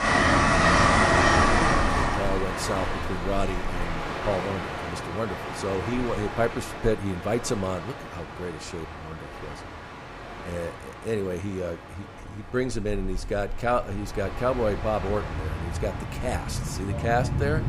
um, it all went south between Roddy and uh, Paul Orndorff, Mister Wonderful. So he Piper's Pit, he invites him on. Look at how great a shape Orndorff was. Uh, anyway, he uh, he he brings him in, and he's got cow- he's got cowboy Bob Orton there, and he's got the cast. See the cast there?